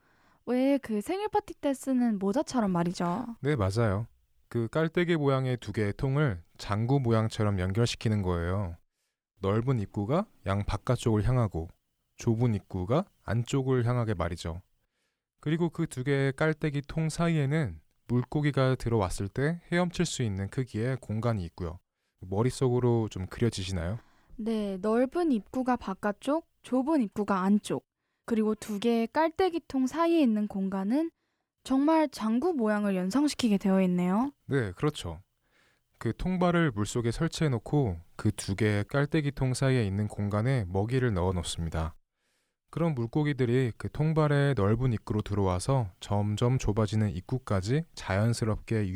왜그 생일 파티 때 쓰는 모자처럼 말이죠. 네, 맞아요. 그 깔때기 모양의 두 개의 통을 장구 모양처럼 연결시키는 거예요. 넓은 입구가 양 바깥쪽을 향하고 좁은 입구가 안쪽을 향하게 말이죠. 그리고 그두 개의 깔때기 통 사이에는 물고기가 들어왔을 때 헤엄칠 수 있는 크기의 공간이 있고요. 머릿속으로 좀 그려지시나요? 네, 넓은 입구가 바깥쪽, 좁은 입구가 안쪽, 그리고 두 개의 깔때기통 사이에 있는 공간은 정말 장구 모양을 연상시키게 되어 있네요. 네, 그렇죠. 그 통발을 물속에 설치해 놓고 그두 개의 깔때기통 사이에 있는 공간에 먹이를 넣어 놓습니다. 그럼 물고기들이 그 통발의 넓은 입구로 들어와서 점점 좁아지는 입구까지 자연스럽게